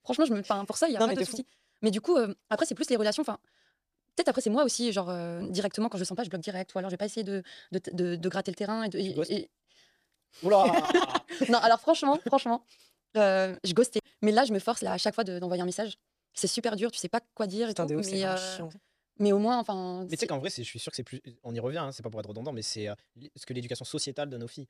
Franchement, je me enfin pour ça, il y a pas de souci. Mais du coup après c'est plus les relations enfin Peut-être après c'est moi aussi genre euh, directement quand je sens pas je bloque direct ou alors je vais pas essayer de, de, de, de, de gratter le terrain et de je et, et... Oula non alors franchement franchement euh, je ghostais. mais là je me force là à chaque fois de, d'envoyer un message c'est super dur tu sais pas quoi dire et c'est tout, un tout ouf, mais, c'est euh, mais au moins enfin mais tu sais qu'en vrai c'est je suis sûr que c'est plus on y revient hein, c'est pas pour être redondant mais c'est euh... Ce que l'éducation sociétale donne nos filles.